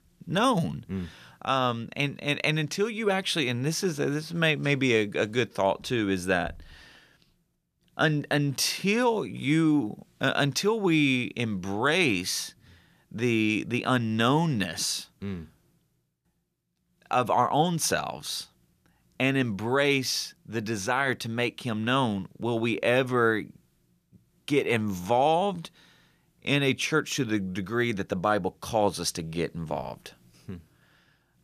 known, mm. um, and, and and until you actually, and this is this may, may be a, a good thought too, is that. Until you until we embrace the, the unknownness mm. of our own selves and embrace the desire to make him known, will we ever get involved in a church to the degree that the Bible calls us to get involved?